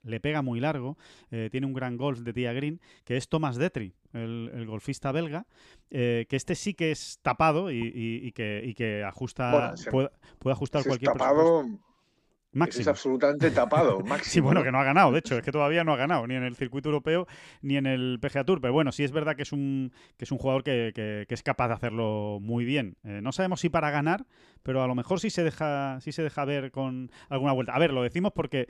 le pega muy largo, eh, tiene un gran golf de Tía Green, que es Thomas Detri, el, el golfista belga, eh, que este sí que es tapado y, y, y que, y que ajusta, bueno, si, puede, puede ajustar si cualquier cosa. Es absolutamente tapado. Máximo, sí, bueno, ¿no? que no ha ganado, de hecho, es que todavía no ha ganado, ni en el circuito europeo, ni en el PGA Tour. Pero bueno, sí es verdad que es un, que es un jugador que, que, que es capaz de hacerlo muy bien. Eh, no sabemos si para ganar, pero a lo mejor sí se, deja, sí se deja ver con alguna vuelta. A ver, lo decimos porque